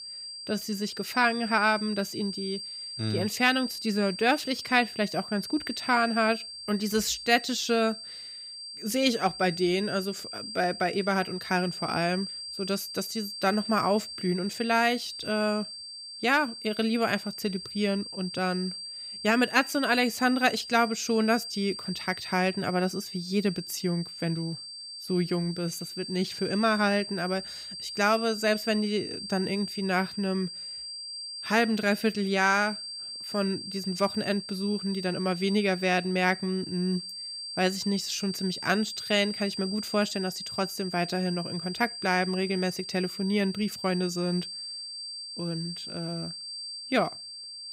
dass sie sich gefangen haben, dass ihnen die mhm. die Entfernung zu dieser Dörflichkeit vielleicht auch ganz gut getan hat. Und dieses Städtische sehe ich auch bei denen, also bei, bei Eberhard und Karin vor allem, so dass, dass die dann noch mal aufblühen und vielleicht äh, ja ihre Liebe einfach zelebrieren und dann ja, mit Atze und Alexandra, ich glaube schon, dass die Kontakt halten, aber das ist wie jede Beziehung, wenn du so jung bist. Das wird nicht für immer halten, aber ich glaube, selbst wenn die dann irgendwie nach einem halben, dreiviertel Jahr von diesen Wochenendbesuchen, die dann immer weniger werden, merken, mh, weiß ich nicht, ist schon ziemlich anstrengend, kann ich mir gut vorstellen, dass die trotzdem weiterhin noch in Kontakt bleiben, regelmäßig telefonieren, Brieffreunde sind und äh, ja.